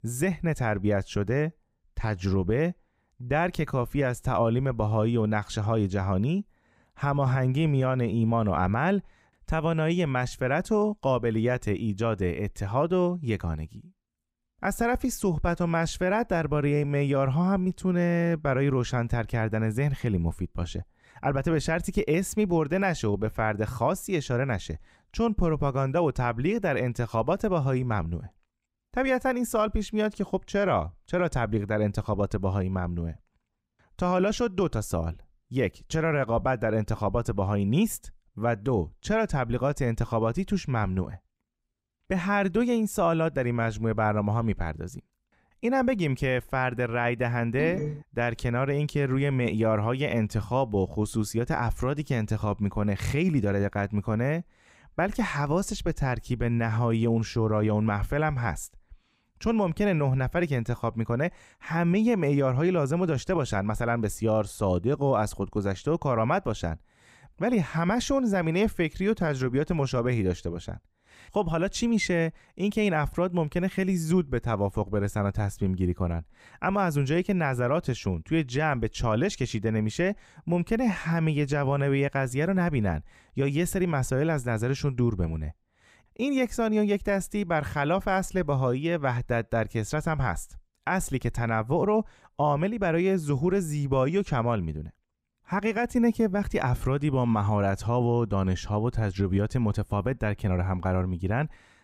ذهن تربیت شده تجربه درک کافی از تعالیم باهایی و نقشه های جهانی هماهنگی میان ایمان و عمل توانایی مشورت و قابلیت ایجاد اتحاد و یگانگی از طرفی صحبت و مشورت درباره معیارها هم میتونه برای روشنتر کردن ذهن خیلی مفید باشه البته به شرطی که اسمی برده نشه و به فرد خاصی اشاره نشه چون پروپاگاندا و تبلیغ در انتخابات باهایی ممنوعه طبیعتا این سال پیش میاد که خب چرا چرا تبلیغ در انتخابات باهایی ممنوعه تا حالا شد دو تا سال یک چرا رقابت در انتخابات باهایی نیست و دو چرا تبلیغات انتخاباتی توش ممنوعه به هر دوی این سوالات در این مجموعه برنامه ها میپردازیم اینم بگیم که فرد رای دهنده در کنار اینکه روی معیارهای انتخاب و خصوصیات افرادی که انتخاب میکنه خیلی داره دقت میکنه بلکه حواسش به ترکیب نهایی اون شورای اون محفل هم هست چون ممکنه نه نفری که انتخاب میکنه همه ی معیارهای لازم رو داشته باشن مثلا بسیار صادق و از خودگذشته و کارآمد باشند. باشن ولی همشون زمینه فکری و تجربیات مشابهی داشته باشن خب حالا چی میشه اینکه این افراد ممکنه خیلی زود به توافق برسن و تصمیم گیری کنن اما از اونجایی که نظراتشون توی جمع به چالش کشیده نمیشه ممکنه همه جوانه یه قضیه رو نبینن یا یه سری مسائل از نظرشون دور بمونه این یک و یک دستی بر خلاف اصل بهایی وحدت در کسرت هم هست اصلی که تنوع رو عاملی برای ظهور زیبایی و کمال میدونه حقیقت اینه که وقتی افرادی با مهارت ها و دانش و تجربیات متفاوت در کنار هم قرار می